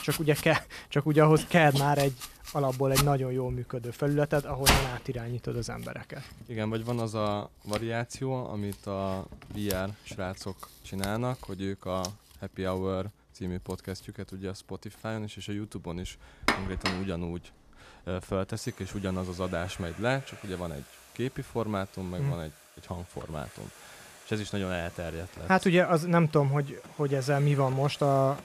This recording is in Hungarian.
csak ugye, ke, csak ugye ahhoz kell már egy, alapból egy nagyon jól működő felületed, ahonnan átirányítod az embereket. Igen, vagy van az a variáció, amit a VR srácok csinálnak, hogy ők a Happy Hour című podcastjüket ugye a Spotify-on és a YouTube-on is konkrétan ugyanúgy felteszik, és ugyanaz az adás megy le, csak ugye van egy képi formátum, meg mm. van egy, egy hangformátum. És ez is nagyon elterjedt lesz. Hát ugye az nem tudom, hogy, hogy ezzel mi van most a...